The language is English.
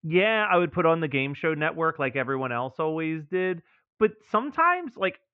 yeah i would put on the game show network like everyone else always did but sometimes like